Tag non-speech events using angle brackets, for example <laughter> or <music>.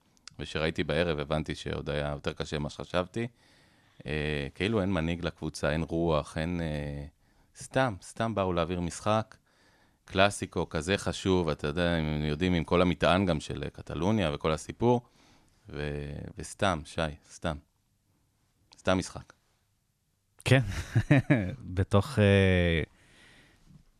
וכשראיתי בערב, הבנתי שעוד היה יותר קשה ממה שחשבתי. אה, כאילו אין מנהיג לקבוצה, אין רוח, אין... אה, סתם, סתם באו להעביר משחק. קלאסיקו כזה חשוב, אתה יודע, הם יודעים, עם כל המטען גם של קטלוניה וכל הסיפור. ו... וסתם, שי, סתם. סתם משחק. כן, בתוך <laughs> uh,